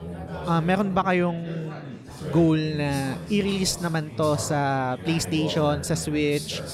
uh, meron ba kayong goal na i-release naman to sa PlayStation, sa Switch,